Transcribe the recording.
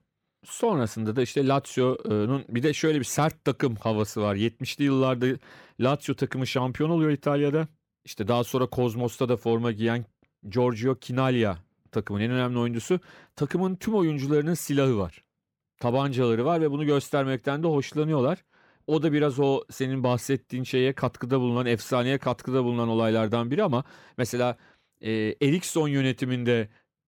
Sonrasında da işte Lazio'nun bir de şöyle bir sert takım havası var. 70'li yıllarda Lazio takımı şampiyon oluyor İtalya'da. İşte daha sonra Cosmos'ta da forma giyen Giorgio Kinalia takımın en önemli oyuncusu. Takımın tüm oyuncularının silahı var. Tabancaları var ve bunu göstermekten de hoşlanıyorlar. O da biraz o senin bahsettiğin şeye katkıda bulunan, efsaneye katkıda bulunan olaylardan biri ama... ...mesela e, Ericsson yönetiminde